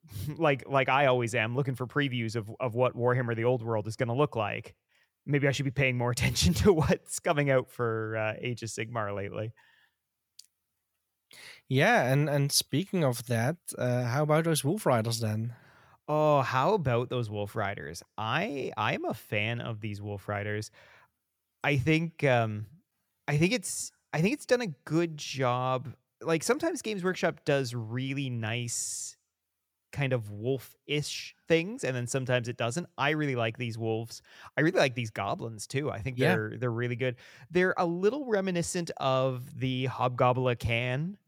like, like I always am looking for previews of of what Warhammer: The Old World is going to look like. Maybe I should be paying more attention to what's coming out for uh, Age of Sigmar lately. Yeah, and, and speaking of that, uh, how about those Wolf Riders? Then, oh, how about those Wolf Riders? I I am a fan of these Wolf Riders. I think um, I think it's I think it's done a good job. Like sometimes Games Workshop does really nice. Kind of wolf-ish things, and then sometimes it doesn't. I really like these wolves. I really like these goblins too. I think yeah. they're they're really good. They're a little reminiscent of the Hobgoblin Khan